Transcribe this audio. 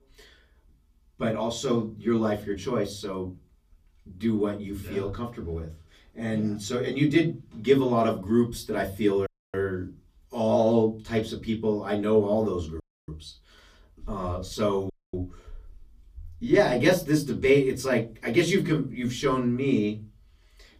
but also your life your choice so do what you feel yeah. comfortable with and yeah. so, and you did give a lot of groups that I feel are all types of people. I know all those groups. Uh, so yeah, I guess this debate, it's like, I guess you've you've shown me